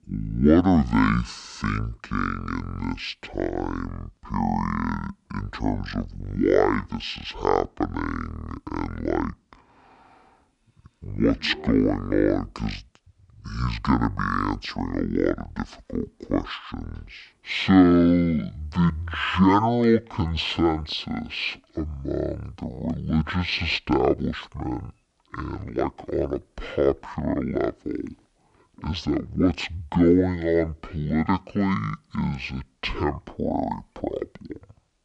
what are they thinking in this time period in terms of why this is happening and like what's yeah. going on because he's going to be answering a lot of difficult questions. So, the general consensus among the religious establishment and like on a popular level is that what's going on politically is a temporary problem.